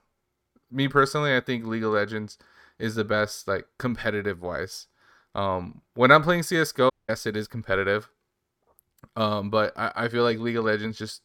Me personally, I think League of Legends is the best, like competitive wise. Um, when I'm playing CS:GO, yes, it is competitive. Um, but I-, I feel like League of Legends just